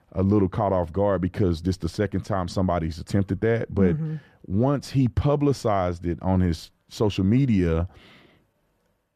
a little caught off guard because this is the second time somebody's attempted that but mm-hmm. once he publicized it on his social media